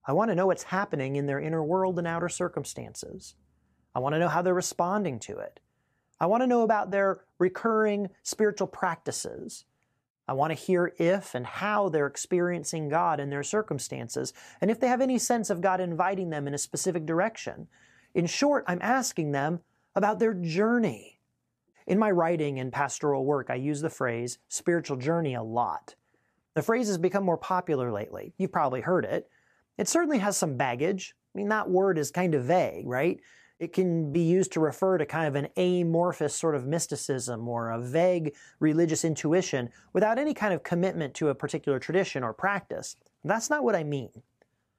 I want to know what's happening in their inner world and outer circumstances. I want to know how they're responding to it. I want to know about their recurring spiritual practices. I want to hear if and how they're experiencing God in their circumstances and if they have any sense of God inviting them in a specific direction. In short, I'm asking them about their journey. In my writing and pastoral work, I use the phrase spiritual journey a lot. The phrase has become more popular lately. You've probably heard it. It certainly has some baggage. I mean, that word is kind of vague, right? It can be used to refer to kind of an amorphous sort of mysticism or a vague religious intuition without any kind of commitment to a particular tradition or practice. That's not what I mean.